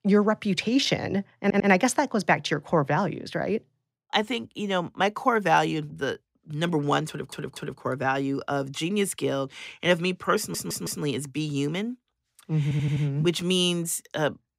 your reputation and i guess that goes back to your core values right i think you know my core value the Number one, sort of core value of Genius Guild and of me personally is be human, mm-hmm. which means uh,